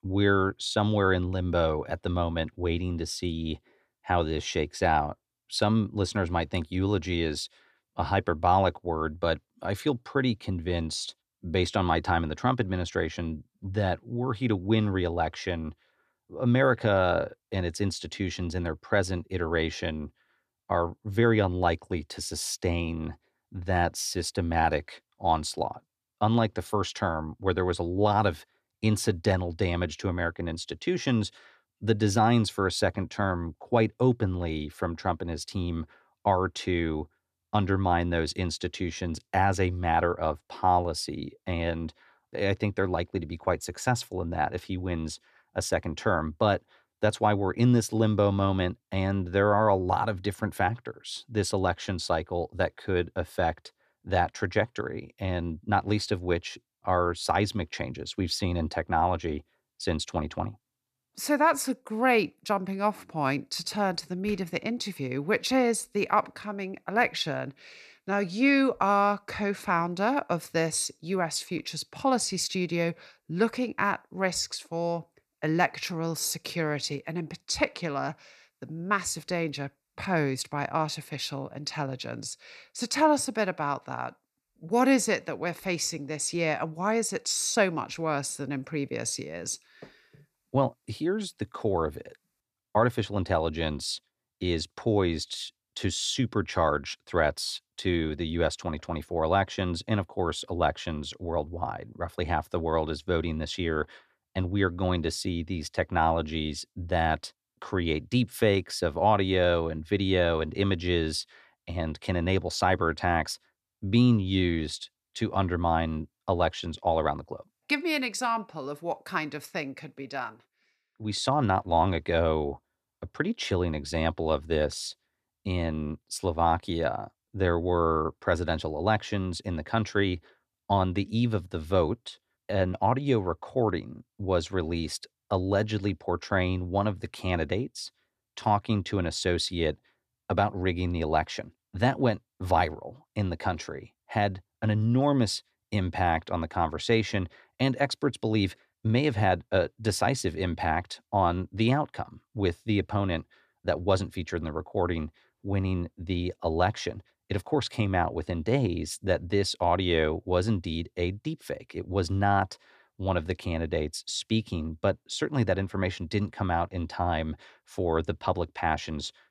We're somewhere in limbo at the moment, waiting to see how this shakes out. Some listeners might think eulogy is a hyperbolic word, but I feel pretty convinced, based on my time in the Trump administration, that were he to win re election, America and its institutions in their present iteration are very unlikely to sustain that systematic onslaught. Unlike the first term, where there was a lot of incidental damage to American institutions, the designs for a second term, quite openly from Trump and his team, are to undermine those institutions as a matter of policy. And I think they're likely to be quite successful in that if he wins a second term. But that's why we're in this limbo moment. And there are a lot of different factors this election cycle that could affect. That trajectory, and not least of which are seismic changes we've seen in technology since 2020. So, that's a great jumping off point to turn to the meat of the interview, which is the upcoming election. Now, you are co founder of this US Futures Policy Studio, looking at risks for electoral security, and in particular, the massive danger. Posed by artificial intelligence. So tell us a bit about that. What is it that we're facing this year, and why is it so much worse than in previous years? Well, here's the core of it artificial intelligence is poised to supercharge threats to the US 2024 elections and, of course, elections worldwide. Roughly half the world is voting this year, and we are going to see these technologies that Create deep fakes of audio and video and images and can enable cyber attacks being used to undermine elections all around the globe. Give me an example of what kind of thing could be done. We saw not long ago a pretty chilling example of this in Slovakia. There were presidential elections in the country. On the eve of the vote, an audio recording was released allegedly portraying one of the candidates talking to an associate about rigging the election that went viral in the country had an enormous impact on the conversation and experts believe may have had a decisive impact on the outcome with the opponent that wasn't featured in the recording winning the election it of course came out within days that this audio was indeed a deepfake it was not one of the candidates speaking, but certainly that information didn't come out in time for the public passions